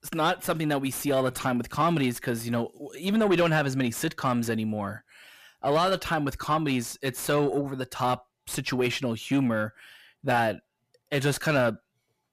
it's not something that we see all the time with comedies because you know even though we don't have as many sitcoms anymore, a lot of the time with comedies it's so over the top situational humor that it just kind of